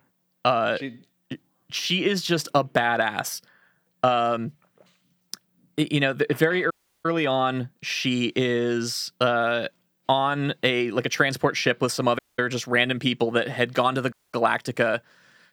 she she is just a badass. Um, you know very early on she is uh on a like a transport ship with some other just random people that had gone to the galactica